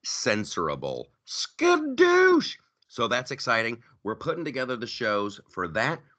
skidoosh so that's exciting. we're putting together the shows for that